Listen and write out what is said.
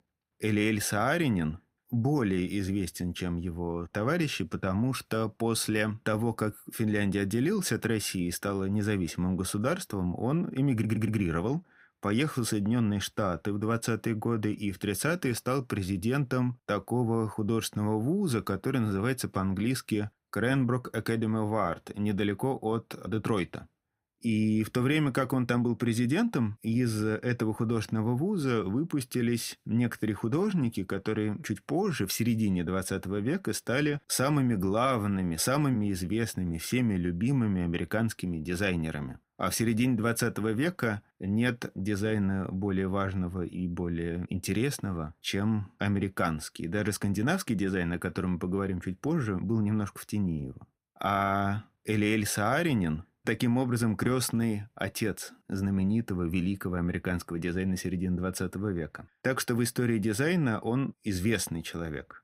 Элиэль Сааринин, более известен, чем его товарищи, потому что после того, как Финляндия отделился от России и стала независимым государством, он эмигрировал, поехал в Соединенные Штаты в 20-е годы и в 30-е стал президентом такого художественного вуза, который называется по-английски Кренброк Академия в Арт, недалеко от Детройта. И в то время, как он там был президентом, из этого художественного вуза выпустились некоторые художники, которые чуть позже, в середине 20 века, стали самыми главными, самыми известными, всеми любимыми американскими дизайнерами. А в середине 20 века нет дизайна более важного и более интересного, чем американский. Даже скандинавский дизайн, о котором мы поговорим чуть позже, был немножко в тени его. А Элиэль Сааринин, Таким образом, крестный отец знаменитого великого американского дизайна середины 20 века. Так что в истории дизайна он известный человек,